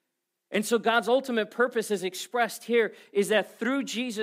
And so God's ultimate purpose is expressed here is that through